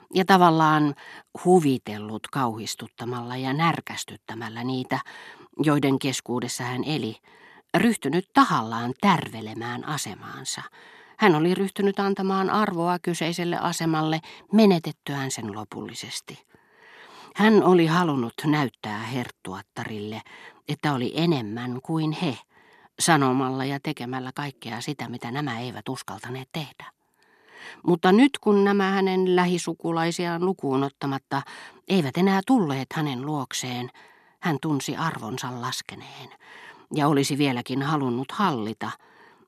ja tavallaan huvitellut kauhistuttamalla ja närkästyttämällä niitä, joiden keskuudessa hän eli, ryhtynyt tahallaan tärvelemään asemaansa. Hän oli ryhtynyt antamaan arvoa kyseiselle asemalle, menetettyään sen lopullisesti. Hän oli halunnut näyttää herttuattarille, että oli enemmän kuin he. Sanomalla ja tekemällä kaikkea sitä, mitä nämä eivät uskaltaneet tehdä. Mutta nyt kun nämä hänen lähisukulaisiaan lukuun ottamatta eivät enää tulleet hänen luokseen, hän tunsi arvonsa laskeneen ja olisi vieläkin halunnut hallita,